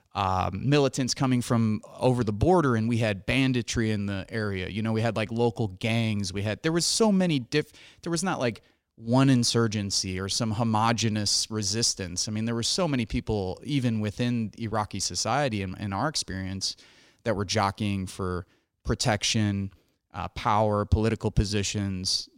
um, militants coming from over the border and we had banditry in the area you know we had like local gangs we had there was so many diff there was not like one insurgency or some homogenous resistance i mean there were so many people even within iraqi society in, in our experience that were jockeying for protection uh, power, political positions,